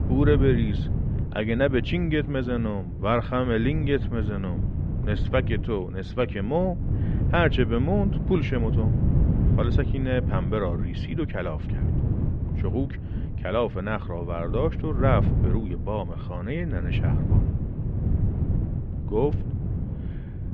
اوره بریس اگه نه به چینگت مزنم ورخم لینگت مزنم نصفک تو نصفک ما هرچه بموند پول شموتو خاله پنبه را ریسید و کلاف کرد چقوک کلاف نخ را ورداشت و رفت به روی بام خانه ننه شهربانو گفت